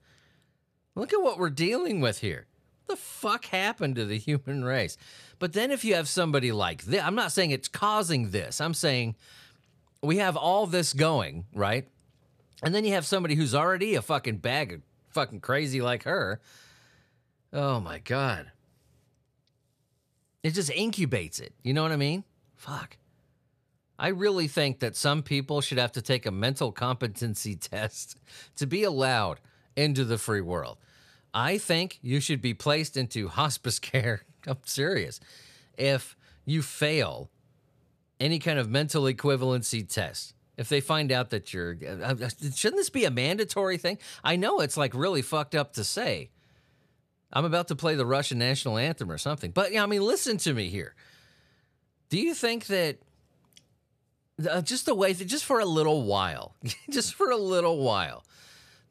Look at what we're dealing with here. What the fuck happened to the human race? But then, if you have somebody like this, I'm not saying it's causing this. I'm saying we have all this going, right? And then you have somebody who's already a fucking bag of fucking crazy like her. Oh my God. It just incubates it. You know what I mean? Fuck. I really think that some people should have to take a mental competency test to be allowed into the free world. I think you should be placed into hospice care. I'm serious. If you fail any kind of mental equivalency test, if they find out that you're, uh, shouldn't this be a mandatory thing? I know it's like really fucked up to say, I'm about to play the Russian national anthem or something. But yeah, I mean, listen to me here. Do you think that? Uh, just a way, just for a little while, just for a little while,